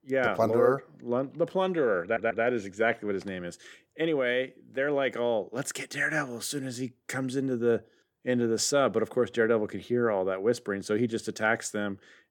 Yeah, the plunderer. Or, l- the plunderer. That is exactly what his name is. Anyway, they're like, "Oh, let's get Daredevil as soon as he comes into the into the sub." But of course, Daredevil could hear all that whispering, so he just attacks them,